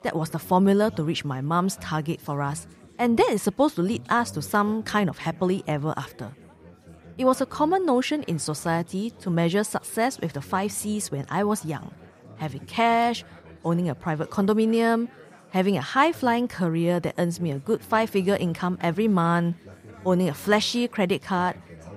that was the formula to reach my mum's target for us, and that is supposed to lead us to some kind of happily ever after. It was a common notion in society to measure success with the five C's when I was young having cash, owning a private condominium, having a high flying career that earns me a good five figure income every month, owning a flashy credit card,